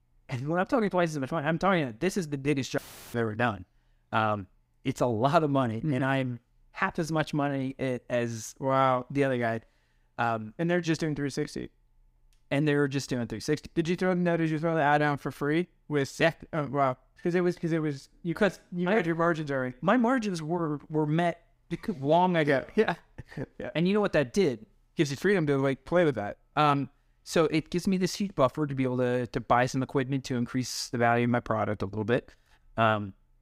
and when I'm talking twice as much money, I'm talking this is the biggest job I've ever done. Um, it's a lot of money, mm-hmm. and I'm half as much money as wow the other guy. Um, and they're just doing 360, and they're just doing 360. Did you throw the no, did you throw the ad down for free with yeah. uh, wow? Because it was because it was you cut. You your margins are? My margins were were met long ago. yeah. yeah. And you know what that did gives you freedom to like play with that. Um, so it gives me this huge buffer to be able to, to buy some equipment to increase the value of my product a little bit. Um,